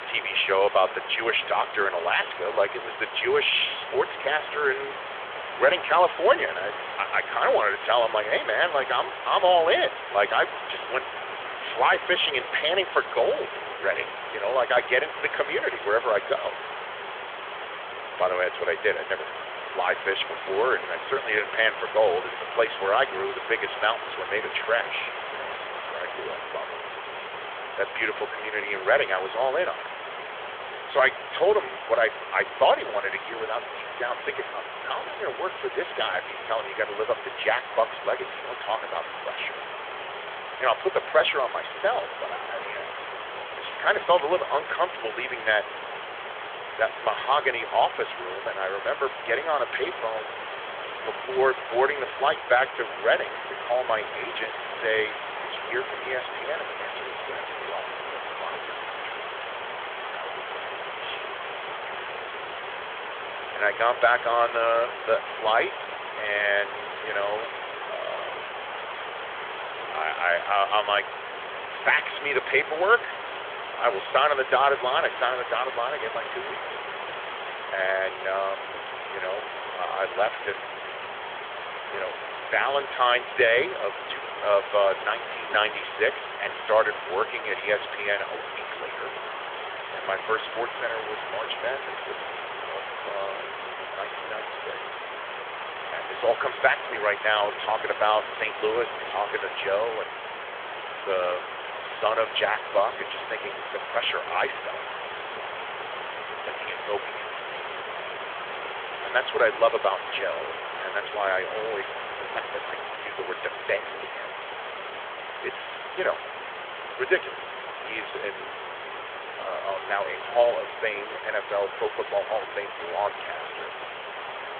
TV show about the Jewish doctor in Alaska, like it was the Jewish sportscaster in Redding, California, and I, I kind of wanted to tell him, like, hey, man, like I'm I'm all in. Like I just went fly fishing and panning for gold in Redding. You know, like I get into the community wherever I go by the way that's what i did i would never f- fly fish before and i certainly didn't pan for gold in the place where i grew the biggest mountains were made of trash you know where i grew up from and that beautiful community in reading i was all in on it so i told him what i, I thought he wanted to hear without deep down thinking uh, how am i going to work for this guy if he's telling me you got to live up to jack buck's legacy you want to talk about pressure i mean i'll put the pressure on myself but i, I mean i, I just kind of felt a little uncomfortable leaving that that mahogany office room and i remember getting on a payphone before boarding the flight back to redding to call my agent to say did you hear from espn and the answer was yes they offered me a 5 year contract and i'm like holy shit this is happening and i got back on the, the flight and you know um i i i'm like fax me the paperwork I will sign on the dotted line. I signed on the dotted line. I gave my two weeks, and um, you know I left, and you know Valentine's Day of two of uh, nineteen ninety six, and started working at ESPN a week later, and my first Sports Center was March Madness of of uh, of nineteen ninety six, and this all comes back to me right now, talking about St. Louis and talking to Joe and the. Son of Jack Buck and just thinking the pressure I felt at the invoking of his name. And that's what I love about Joe and that's why I always and the fact that I use the word defend him, it's, you know, ridiculous. He's in uh, now a Hall of Fame, NFL pro Football Hall of Fame broadcaster.